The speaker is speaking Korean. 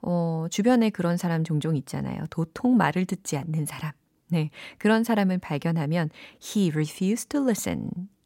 어, 주변에 그런 사람 종종 있잖아요. 도통 말을 듣지 않는 사람. 네, 그런 사람을 발견하면 He refused to listen.